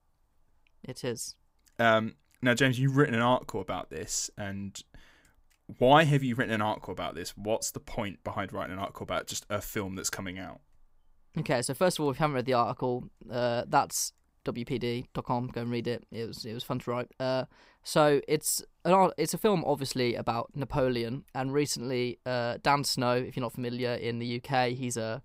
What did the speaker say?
it is um now james you've written an article about this and why have you written an article about this what's the point behind writing an article about just a film that's coming out okay so first of all if you haven't read the article uh that's wpd.com go and read it it was it was fun to write uh, so it's an, it's a film obviously about napoleon and recently uh, dan snow if you're not familiar in the uk he's a,